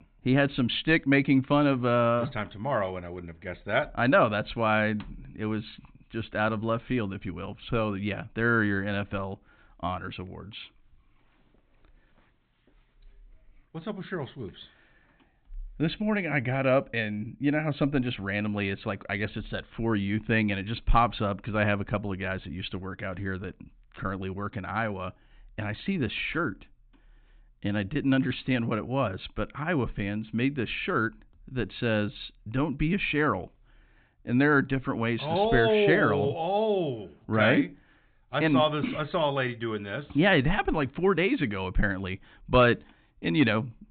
he had some stick making fun of. Uh, this time tomorrow, and I wouldn't have guessed that. I know that's why it was. Just out of left field, if you will. So, yeah, there are your NFL honors awards. What's up with Cheryl Swoops? This morning I got up, and you know how something just randomly, it's like, I guess it's that for you thing, and it just pops up because I have a couple of guys that used to work out here that currently work in Iowa. And I see this shirt, and I didn't understand what it was, but Iowa fans made this shirt that says, Don't be a Cheryl. And there are different ways to spare Cheryl. Oh, right. I saw this. I saw a lady doing this. Yeah, it happened like four days ago, apparently. But, and you know,